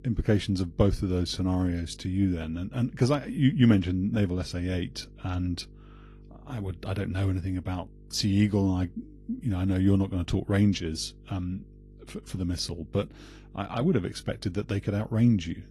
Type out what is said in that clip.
implications of both of those scenarios to you then? And because and, you, you mentioned Naval Sa Eight, and I would I don't know anything about Sea Eagle, and I, you know I know you're not going to talk Rangers. Um, for, for the missile, but I, I would have expected that they could outrange you,